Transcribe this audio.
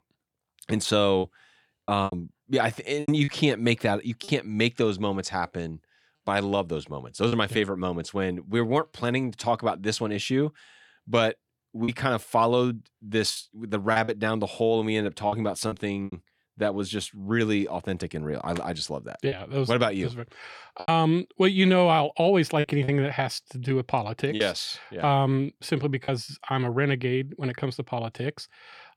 And so, um, yeah, I th- and you can't make that, you can't make those moments happen. But I love those moments. Those are my favorite moments when we weren't planning to talk about this one issue, but we kind of followed this, the rabbit down the hole, and we end up talking about something. That was just really authentic and real. I, I just love that. Yeah. Those, what about you? Were, um, well, you know, I'll always like anything that has to do with politics. Yes. Yeah. Um, simply because I'm a renegade when it comes to politics.